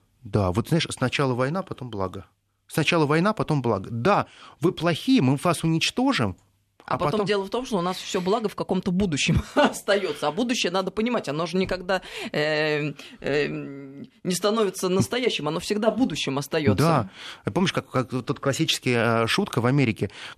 Да, вот знаешь, сначала война, потом благо. Сначала война, потом благо. Да, вы плохие, мы вас уничтожим. А, а потом... потом дело в том, что у нас все благо в каком-то будущем остается, а будущее надо понимать, оно же никогда не становится настоящим, оно всегда будущим остается. Да. Помнишь как тут классическая шутка в Америке,